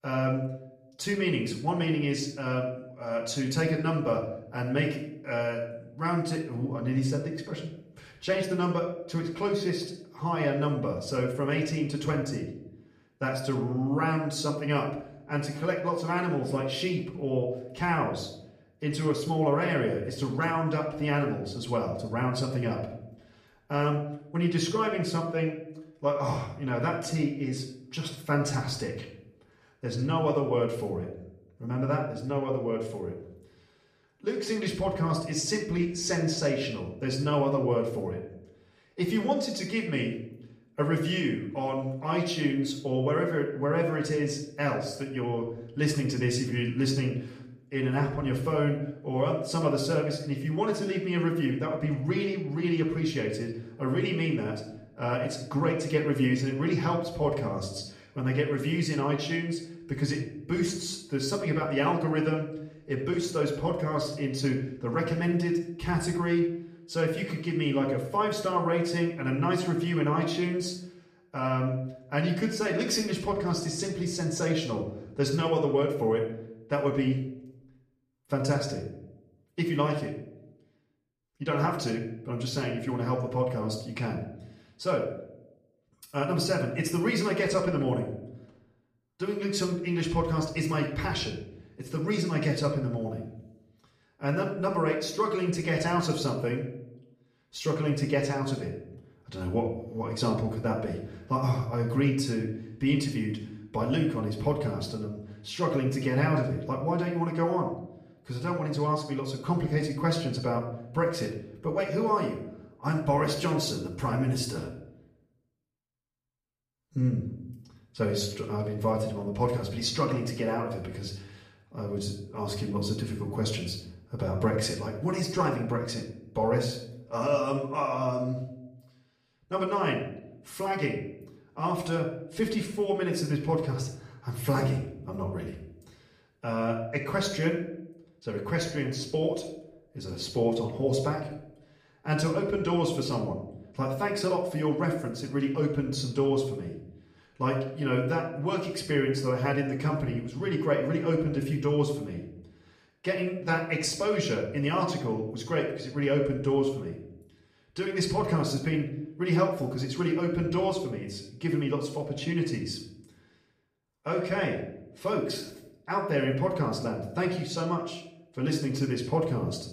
Two meanings. One meaning is um, uh, to take a number and make it uh, round it. I nearly said the expression. Change the number to its closest higher number. So from eighteen to twenty, that's to round something up. And to collect lots of animals like sheep or cows into a smaller area is to round up the animals as well. To round something up. Um, when you're describing something, like oh, you know that tea is just fantastic. There's no other word for it. Remember that? There's no other word for it. Luke's English podcast is simply sensational. There's no other word for it. If you wanted to give me a review on iTunes or wherever wherever it is else that you're listening to this if you're listening in an app on your phone or some other service and if you wanted to leave me a review that would be really really appreciated. I really mean that. Uh, It's great to get reviews, and it really helps podcasts when they get reviews in iTunes because it boosts, there's something about the algorithm. It boosts those podcasts into the recommended category. So, if you could give me like a five star rating and a nice review in iTunes, um, and you could say Luke's English podcast is simply sensational. There's no other word for it. That would be fantastic if you like it. You don't have to, but I'm just saying if you want to help the podcast, you can. So, uh, number seven, it's the reason I get up in the morning. Doing Luke's English podcast is my passion. It's the reason I get up in the morning. And then number eight, struggling to get out of something, struggling to get out of it. I don't know what, what example could that be? Like oh, I agreed to be interviewed by Luke on his podcast, and I'm struggling to get out of it. Like why don't you want to go on? Because I don't want him to ask me lots of complicated questions about Brexit. But wait, who are you? I'm Boris Johnson, the Prime Minister. Hmm. So he's, I've invited him on the podcast, but he's struggling to get out of it because I would ask him lots of difficult questions about Brexit, like what is driving Brexit, Boris? Um, um. Number nine, flagging. After 54 minutes of this podcast, I'm flagging. I'm not really. Uh, equestrian. So, equestrian sport is a sport on horseback. And to open doors for someone. Like, thanks a lot for your reference. It really opened some doors for me. Like, you know, that work experience that I had in the company was really great. It really opened a few doors for me. Getting that exposure in the article was great because it really opened doors for me. Doing this podcast has been really helpful because it's really opened doors for me. It's given me lots of opportunities. Okay, folks out there in podcast land, thank you so much for listening to this podcast.